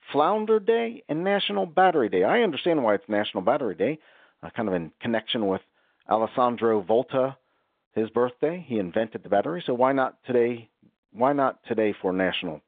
flounder day and national battery day. I understand why it's national battery day. Uh, kind of in connection with Alessandro Volta, his birthday. He invented the battery, so why not today? Why not today for national